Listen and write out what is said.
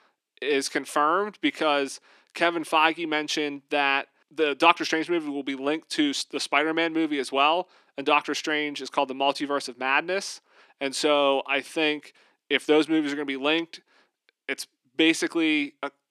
is confirmed because Kevin Feige mentioned that the Doctor Strange movie will be linked to the Spider-Man movie as well and dr strange is called the multiverse of madness and so i think if those movies are going to be linked it's basically